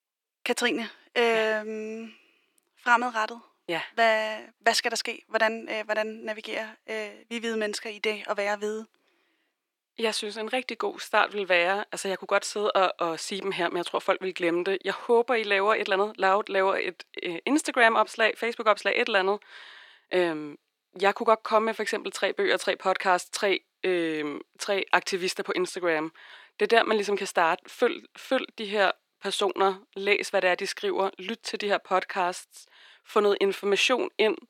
Katrine, øhm, ja. fremadrettet, ja. Hvad, hvad skal der ske? Hvordan, øh, hvordan navigerer øh, vi hvide mennesker i det at være hvide? Jeg synes, en rigtig god start vil være, altså jeg kunne godt sidde og, og sige dem her, men jeg tror, folk vil glemme det. Jeg håber, I laver et eller andet Loud laver et øh, Instagram-opslag, Facebook-opslag, et eller andet. Øhm, jeg kunne godt komme med for eksempel tre bøger, tre podcasts, tre Øh, tre aktivister på Instagram. Det er der, man ligesom kan starte. Følg, følg de her personer. Læs, hvad det er, de skriver. Lyt til de her podcasts. Få noget information ind